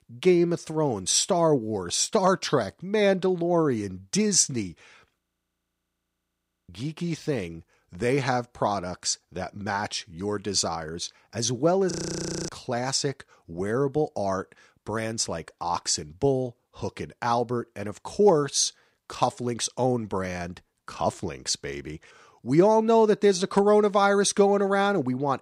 Game of Thrones, Star Wars, Star Trek, Mandalorian, Disney, geeky thing they have products that match your desires as well as classic wearable art brands like ox and bull hook and albert and of course cufflinks own brand cufflinks baby we all know that there's a coronavirus going around and we want